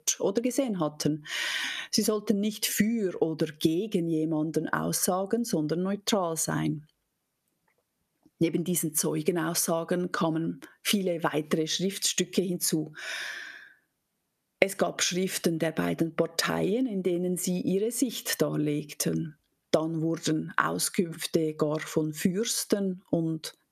oder gesehen hatten. Sie sollten nicht für oder gegen jemanden aussagen, sondern neutral sein. Neben diesen Zeugenaussagen kamen viele weitere Schriftstücke hinzu. Es gab Schriften der beiden Parteien, in denen sie ihre Sicht darlegten. Dann wurden Auskünfte gar von Fürsten und